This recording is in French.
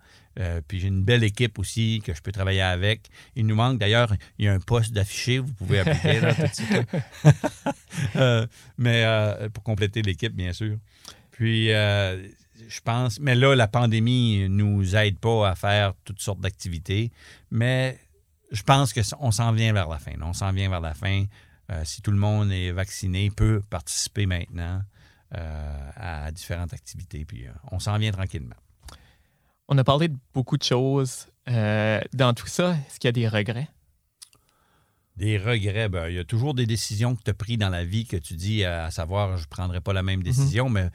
puis, j'ai une belle équipe aussi que je peux travailler avec. Il nous manque d'ailleurs, il y a un poste d'affiché, vous pouvez appeler. <petit peu. rire> euh, mais euh, pour compléter l'équipe, bien sûr. Puis, euh, je pense, mais là, la pandémie nous aide pas à faire toutes sortes d'activités. Mais je pense qu'on s'en vient vers la fin. On s'en vient vers la fin. Vers la fin euh, si tout le monde est vacciné, peut participer maintenant euh, à différentes activités. Puis, euh, on s'en vient tranquillement. On a parlé de beaucoup de choses. Euh, dans tout ça, est-ce qu'il y a des regrets? Des regrets, ben, il y a toujours des décisions que tu as prises dans la vie que tu dis à, à savoir je ne prendrai pas la même décision,